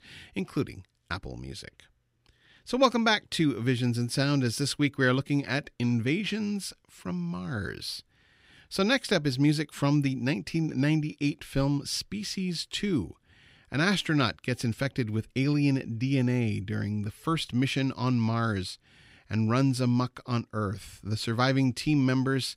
including Apple Music. So, welcome back to Visions and Sound, as this week we are looking at Invasions from Mars. So, next up is music from the 1998 film Species 2. An astronaut gets infected with alien DNA during the first mission on Mars, and runs amuck on Earth. The surviving team members,